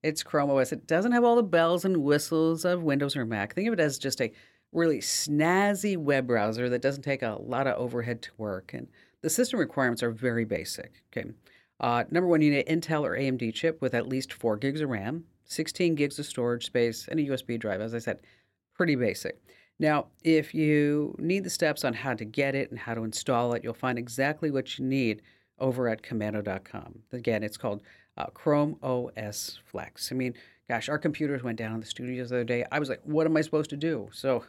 it's Chrome OS. It doesn't have all the bells and whistles of Windows or Mac. Think of it as just a really snazzy web browser that doesn't take a lot of overhead to work. And the system requirements are very basic. Okay, uh, Number one, you need an Intel or AMD chip with at least four gigs of RAM, 16 gigs of storage space, and a USB drive, as I said pretty basic now if you need the steps on how to get it and how to install it you'll find exactly what you need over at commando.com again it's called uh, chrome os flex i mean gosh our computers went down in the studio the other day i was like what am i supposed to do so